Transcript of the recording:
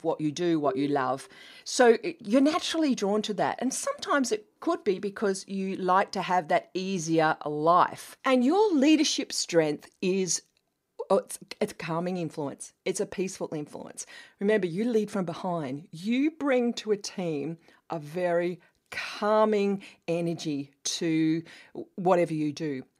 what you do what you love so you're naturally drawn to that and sometimes it could be because you like to have that easier life and your leadership strength is oh, it's, it's calming influence it's a peaceful influence remember you lead from behind you bring to a team a very calming energy to whatever you do